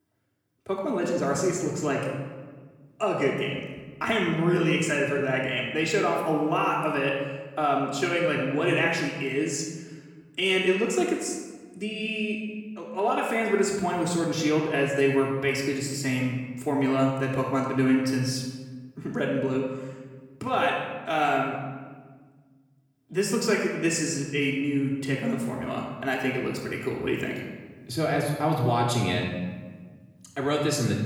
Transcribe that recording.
pokemon legends arceus looks like a good game i am really excited for that game they showed off a lot of it um, showing like what it actually is and it looks like it's the a lot of fans were disappointed with sword and shield as they were basically just the same Formula that Pokemon's been doing since red and blue. But um this looks like this is a new tick on the formula, and I think it looks pretty cool. What do you think? So as I was watching it, I wrote this in the